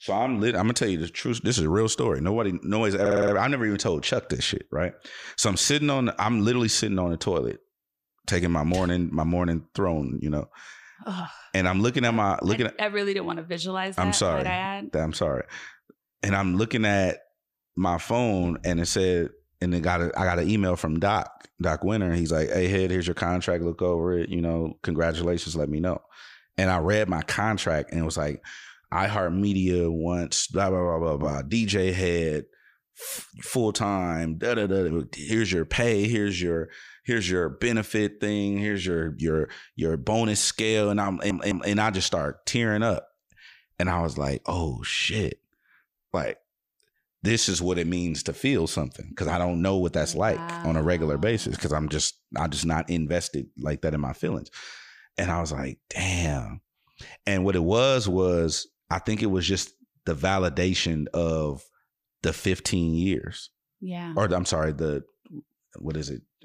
So I'm lit I'm gonna tell you the truth. This is a real story. Nobody knows ever I never even told Chuck this shit, right? So I'm sitting on the, I'm literally sitting on the toilet, taking my morning, my morning throne, you know. Ugh. And I'm looking at my looking I, I really didn't want to visualize that. I'm sorry. That I had. I'm sorry. And I'm looking at my phone and it said, and then I got an email from Doc, Doc Winter. He's like, hey head, here's your contract. Look over it. You know, congratulations. Let me know. And I read my contract and it was like, "I Heart Media wants, blah, blah, blah, blah, blah. DJ head, f- full time. Da, da, da, da. Here's your pay. Here's your Here's your benefit thing. Here's your, your, your bonus scale. And I'm and I just start tearing up. And I was like, oh shit. Like, this is what it means to feel something. Cause I don't know what that's like wow. on a regular basis. Cause I'm just, I just not invested like that in my feelings. And I was like, damn. And what it was was, I think it was just the validation of the 15 years. Yeah. Or I'm sorry, the what is it?